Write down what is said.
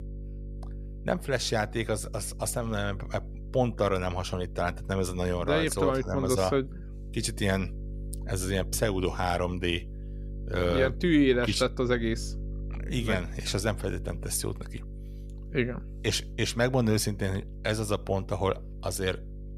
Nem flash játék, az, az, az nem, nem pont arra nem hasonlít talán, tehát nem ez a nagyon ráncolt, ez a hogy... kicsit ilyen ez az ilyen pseudo 3D ö, ilyen tűjéles lett az egész. Igen, bent. és az nem felejtettem tesz jót neki. Igen. És, és megmondom őszintén, hogy ez az a pont, ahol azért